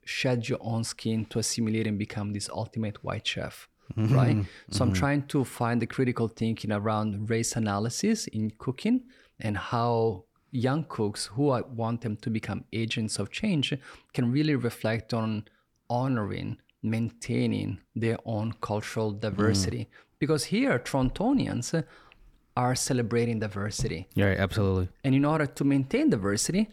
shed your own skin to assimilate and become this ultimate white chef. Mm-hmm. Right? So mm-hmm. I'm trying to find the critical thinking around race analysis in cooking and how young cooks who I want them to become agents of change can really reflect on honoring, maintaining their own cultural diversity. Mm. Because here Trontonians are celebrating diversity yeah absolutely and in order to maintain diversity